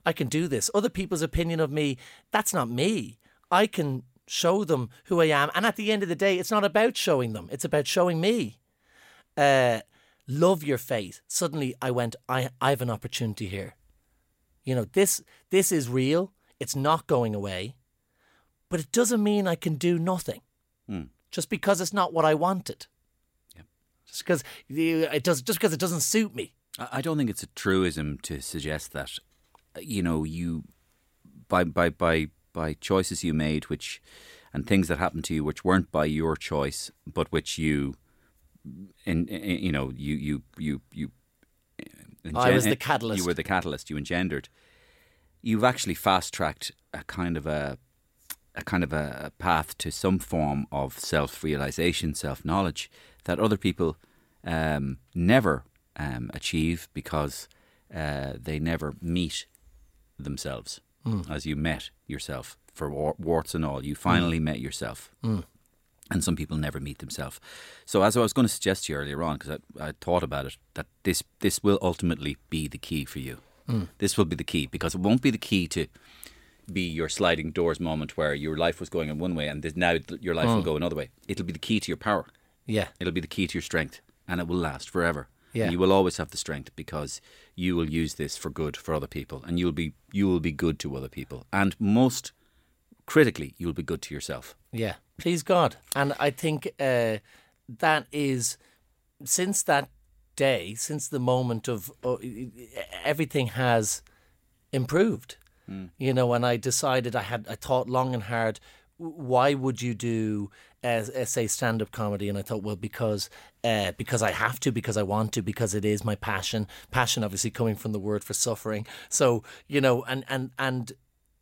i can do this other people's opinion of me that's not me i can show them who i am and at the end of the day it's not about showing them it's about showing me uh, love your faith suddenly i went I, I have an opportunity here you know this this is real it's not going away but it doesn't mean I can do nothing, mm. just because it's not what I wanted, yeah. just because it does, just because it doesn't suit me. I don't think it's a truism to suggest that, you know, you by by by by choices you made, which and things that happened to you, which weren't by your choice, but which you, and you know, you you you you. Engen- I was the catalyst. You were the catalyst. You engendered. You've actually fast tracked a kind of a. A kind of a path to some form of self realization, self knowledge that other people um, never um, achieve because uh, they never meet themselves. Mm. As you met yourself for warts and all, you finally mm. met yourself. Mm. And some people never meet themselves. So, as I was going to suggest to you earlier on, because I, I thought about it, that this, this will ultimately be the key for you. Mm. This will be the key because it won't be the key to. Be your sliding doors moment where your life was going in one way, and now your life oh. will go another way. It'll be the key to your power. Yeah, it'll be the key to your strength, and it will last forever. Yeah, and you will always have the strength because you will use this for good for other people, and you'll be you will be good to other people, and most critically, you will be good to yourself. Yeah, please God. And I think uh, that is since that day, since the moment of uh, everything has improved you know and i decided i had i thought long and hard why would you do as say stand-up comedy and i thought well because uh, because i have to because i want to because it is my passion passion obviously coming from the word for suffering so you know and and and